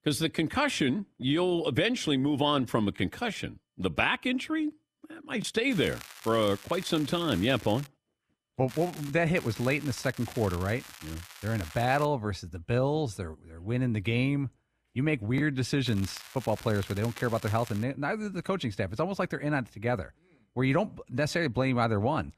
the concussion, you'll eventually move on from a concussion. The back injury that might stay there for a, quite some time. Yeah, Paul. Well, well, that hit was late in the second quarter, right? Yeah. They're in a battle versus the Bills. They're they're winning the game. You make weird decisions, football players, where they don't care about their health, and neither, neither the coaching staff. It's almost like they're in on it together, where you don't necessarily blame either one.